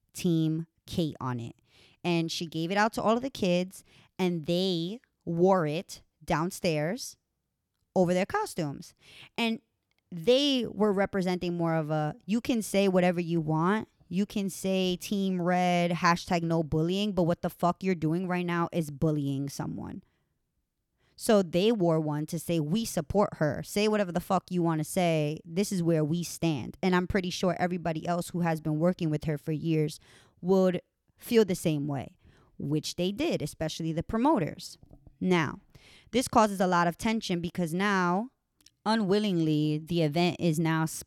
team Kate on it. And she gave it out to all of the kids, and they wore it downstairs over their costumes. And they were representing more of a you can say whatever you want, you can say team red, hashtag no bullying. But what the fuck you're doing right now is bullying someone. So they wore one to say, We support her, say whatever the fuck you want to say. This is where we stand. And I'm pretty sure everybody else who has been working with her for years would feel the same way, which they did, especially the promoters. Now, this causes a lot of tension because now. Unwillingly, the event is now